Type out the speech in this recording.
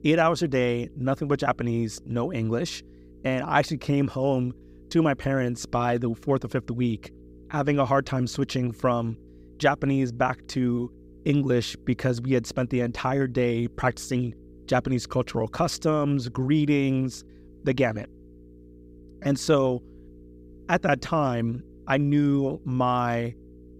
eight hours a day nothing but japanese no english and i actually came home to my parents by the fourth or fifth week, having a hard time switching from Japanese back to English because we had spent the entire day practicing Japanese cultural customs, greetings, the gamut. And so at that time, I knew my